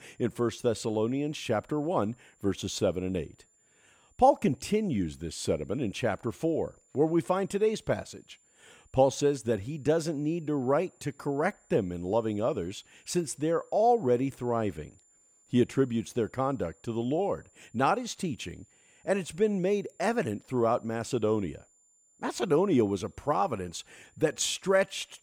in First Thessalonians chapter 1 verses seven and eight. Paul continues this sentiment in chapter 4, where we find today's passage. Paul says that he doesn't need to write to correct them in loving others, since they're already thriving. He attributes their conduct to the Lord, not his teaching, and it's been made evident throughout Macedonia. Macedonia was a province that stretched